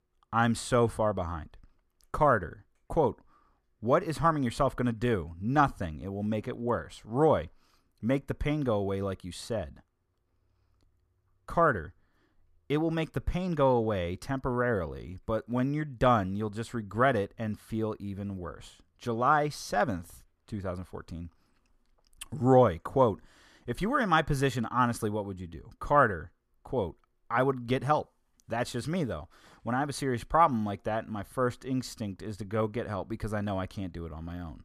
I'm so far behind. Carter, quote, what is harming yourself going to do? Nothing. It will make it worse. Roy, make the pain go away like you said. Carter, it will make the pain go away temporarily, but when you're done, you'll just regret it and feel even worse. July 7th, 2014. Roy, quote, If you were in my position, honestly, what would you do? Carter, quote, I would get help. That's just me, though when i have a serious problem like that my first instinct is to go get help because i know i can't do it on my own